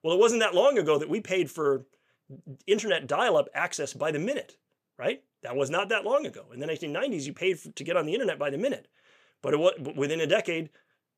Well, it wasn't that long ago that we paid for internet dial up access by the minute, right? That was not that long ago. In the 1990s, you paid for, to get on the internet by the minute. But, it was, but within a decade,